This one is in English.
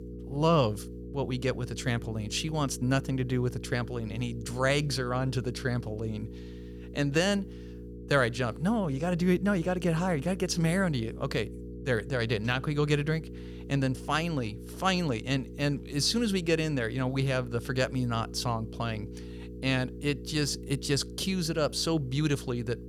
love what we get with the trampoline she wants nothing to do with the trampoline and he drags her onto the trampoline and then there i jump no you got to do it no you got to get higher you got to get some air under you okay There, there I did. Now can we go get a drink? And then finally, finally, and and as soon as we get in there, you know, we have the forget me not song playing. And it just it just cues it up so beautifully that